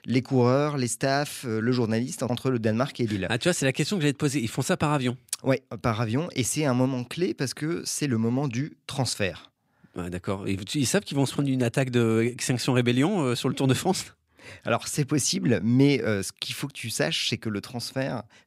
les coureurs, les staffs, le journaliste entre le Danemark et l'île. Ah, tu vois, c'est la question que j'allais te poser. Ils font ça par avion Oui, par avion. Et c'est un moment clé parce que c'est le moment du transfert. Ouais, d'accord. Et ils savent qu'ils vont se prendre une attaque de d'extinction rébellion sur le Tour de France alors c'est possible, mais euh, ce qu'il faut que tu saches, c'est que le transfert,